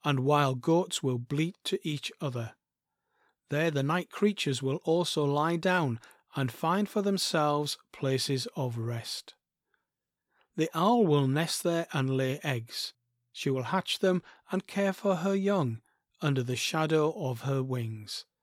and wild goats will bleat to each other. There the night creatures will also lie down and find for themselves places of rest. The owl will nest there and lay eggs. She will hatch them and care for her young under the shadow of her wings.